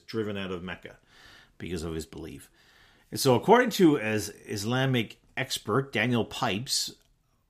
driven out of Mecca because of his belief. So, according to as Islamic expert Daniel Pipes,